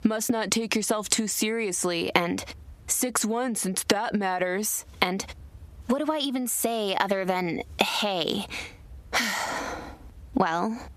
must not take yourself too seriously and six one since that matters. And what do I even say other than hey? well,